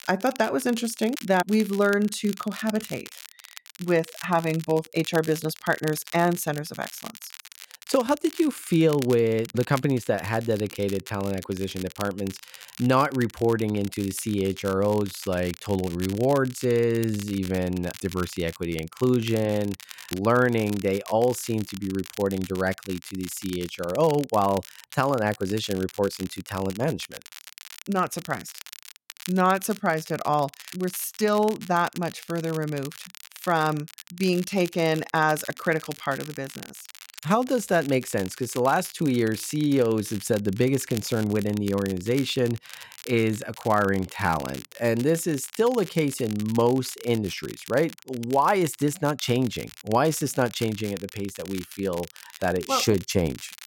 I thought that was interesting that we've learned to cohabitate with having both HR business partners and centers of excellence. So, how did you feel with the companies that had dedicated talent acquisition departments not reporting into the CHROs like Total Rewards is, even Diversity, Equity, Inclusion, Learning? They all seem to be reporting directly to the CHRO while talent acquisition reports into talent management. Not surprised. Not surprised at all. We're still that much further removed from being taken as a critical part of the business. How does that make sense? Because the last two years, CEOs have said the biggest concern within the organization is acquiring talent. And this is still the case in most industries, right? Why is this not changing? Why is this not changing at the pace that we feel that it well, should change?